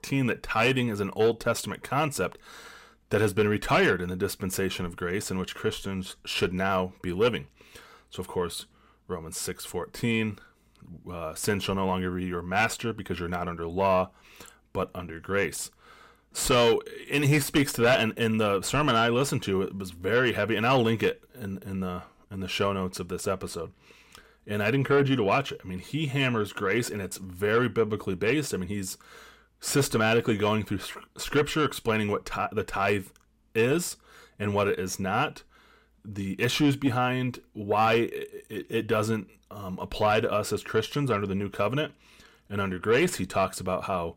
that tithing is an Old Testament concept that has been retired in the dispensation of grace in which Christians should now be living. So of course, Romans six fourteen, uh, sin shall no longer be your master because you're not under law, but under grace so and he speaks to that and in the sermon i listened to it was very heavy and i'll link it in, in the in the show notes of this episode and i'd encourage you to watch it i mean he hammers grace and it's very biblically based i mean he's systematically going through scripture explaining what tithe, the tithe is and what it is not the issues behind why it, it doesn't um, apply to us as christians under the new covenant and under grace he talks about how